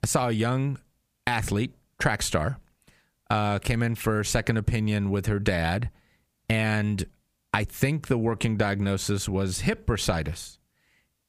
I saw a young athlete, track star, uh, came in for a second opinion with her dad, and I think the working diagnosis was hip bursitis.